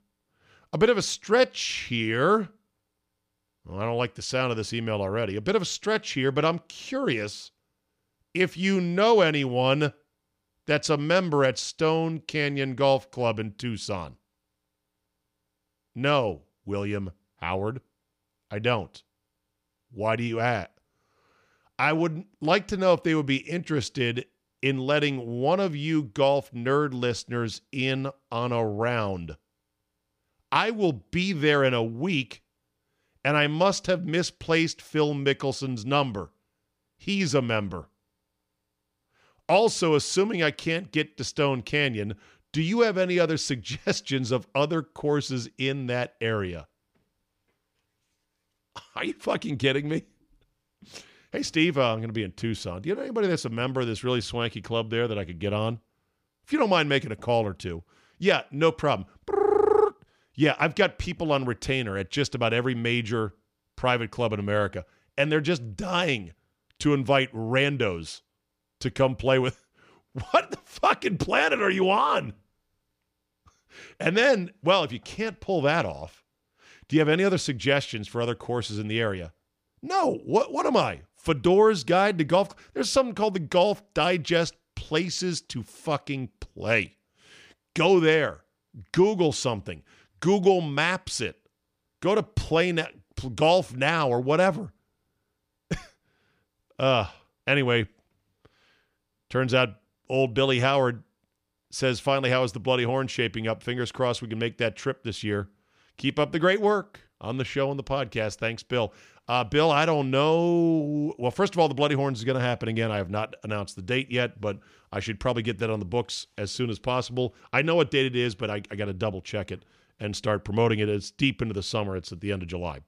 A bit of a stretch here. Well, I don't like the sound of this email already. A bit of a stretch here, but I'm curious if you know anyone that's a member at Stone Canyon Golf Club in Tucson. No, William Howard. I don't. Why do you ask? I would like to know if they would be interested in letting one of you golf nerd listeners in on a round. I will be there in a week and I must have misplaced Phil Mickelson's number. He's a member. Also, assuming I can't get to Stone Canyon, do you have any other suggestions of other courses in that area? Are you fucking kidding me? Hey Steve, uh, I'm going to be in Tucson. Do you know anybody that's a member of this really swanky club there that I could get on? If you don't mind making a call or two. Yeah, no problem. Yeah, I've got people on retainer at just about every major private club in America, and they're just dying to invite randos to come play with. What the fucking planet are you on? And then, well, if you can't pull that off, do you have any other suggestions for other courses in the area? No, what what am I? Fedora's guide to golf. There's something called the golf digest places to fucking play. Go there. Google something. Google Maps it. Go to Play Net na- pl- Golf now or whatever. uh. Anyway, turns out old Billy Howard says finally. How is the bloody horn shaping up? Fingers crossed we can make that trip this year. Keep up the great work on the show and the podcast. Thanks, Bill. Uh, Bill, I don't know. Well, first of all, the bloody horns is going to happen again. I have not announced the date yet, but I should probably get that on the books as soon as possible. I know what date it is, but I, I got to double check it and start promoting it as deep into the summer it's at the end of july